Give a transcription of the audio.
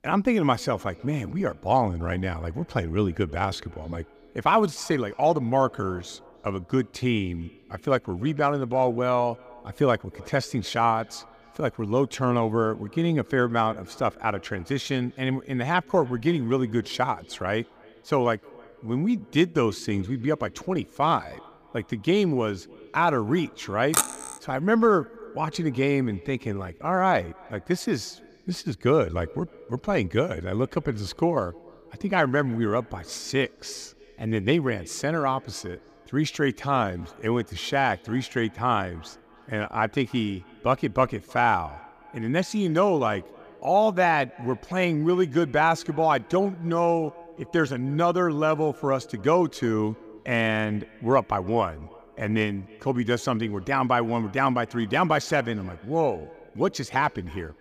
And I'm thinking to myself, like, man, we are balling right now. Like, we're playing really good basketball. I'm like, if I was to say, like, all the markers of a good team, I feel like we're rebounding the ball well. I feel like we're contesting shots. I feel like we're low turnover. We're getting a fair amount of stuff out of transition. And in the half court, we're getting really good shots, right? So, like, when we did those things, we'd be up by 25. Like, the game was. Out of reach, right? So I remember watching the game and thinking, like, all right, like this is this is good. Like we're we're playing good. I look up at the score. I think I remember we were up by six, and then they ran center opposite three straight times. It went to Shaq three straight times, and I think he bucket, bucket foul. And the next thing you know, like all that, we're playing really good basketball. I don't know if there's another level for us to go to, and we're up by one. And then Kobe does something. We're down by one. We're down by three. Down by seven. I'm like, whoa, what just happened here?